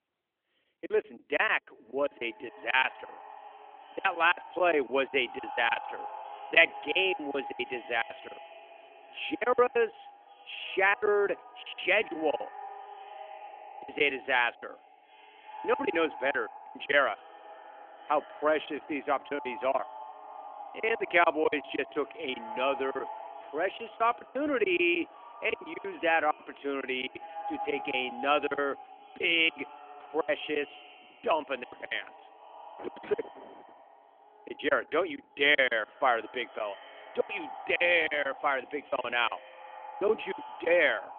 Hey, listen, Dak was a disaster. That last play was a disaster. That game was a disaster. Jara's shattered schedule is a disaster, and nobody knows better than Jara how precious these opportunities are. And the Cowboys just took another precious opportunity and used that opportunity to take another big, precious dump in their pants. they are sick. Hey, Jarrah, don't you dare fire the big fella. Don't you dare fire the big fella now. Don't you dare